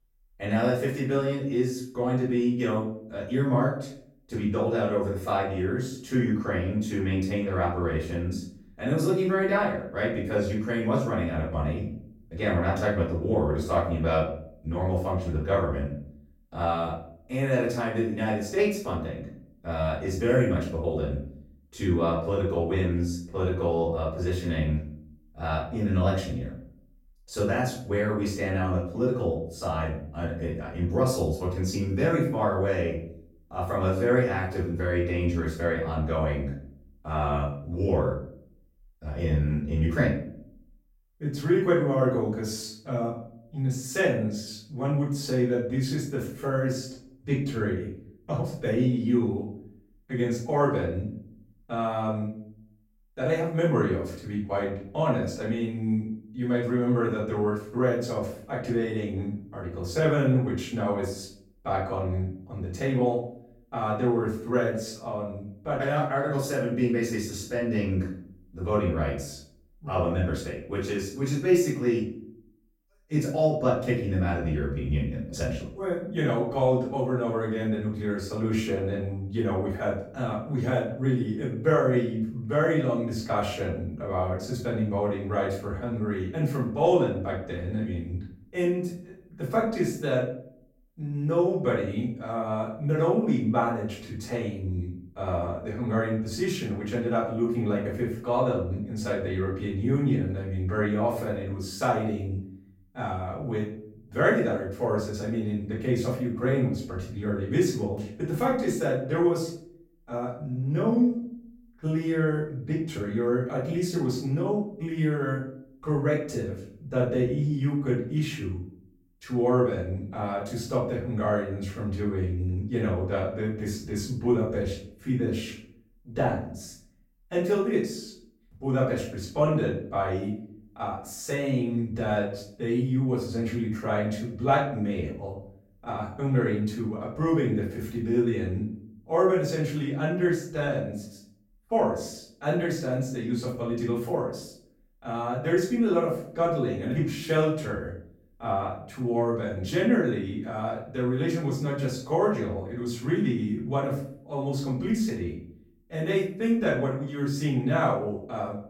and now that 50 billion is going to be you know uh, earmarked to be doled out over the 5 years to Ukraine to maintain their operations and it was looking very dire right because Ukraine was running out of money Again, we're not talking about the war. We're just talking about normal functions of government, uh, and at a time that the United States funding uh, is very much beholden to uh, political whims, political uh, positioning uh, in an election year. So that's where we stand now on the political side in Brussels. What can seem very far away uh, from a very active and very dangerous, very ongoing uh, war uh, in in Ukraine. It's really quite remarkable because, uh, in a sense, one would say that this is the first victory of the EU against Orban um, that I have memory of, to be quite honest. I mean, you might remember that there were threats of activating Article 7, which now is back on, on the table. Uh, there were threats on. But and Article 7 being basically suspending the voting rights. Of a member state, which is which is basically, it's all but kicking them out of the European Union, essentially. Well, you know, called over and over again the nuclear solution, and you know, we had uh, we had really a very very long discussion about suspending voting rights for Hungary and from Poland back then. I mean, and the fact is that nobody, uh, not only managed to tame. Uh, the hungarian position which ended up looking like a fifth column inside the european union i mean very often it was siding uh, with very direct forces i mean in the case of ukraine it was particularly visible but the fact is that there was uh, no clear victory or at least there was no clear corrective that the eu could issue to Orban uh, to stop the Hungarians from doing, you know, the, the, this this Budapest Fidesz dance. Until this, Budapest responded by uh, saying that the EU was essentially trying to blackmail uh, Hungary into approving the 50 billion. Orban essentially understands force, understands the use of political force. Uh, there has been a lot of cuddling and give shelter. Uh, to Orban. Generally uh, the relation was not just cordial it was really one of almost complicity and I think that what we are seeing now um,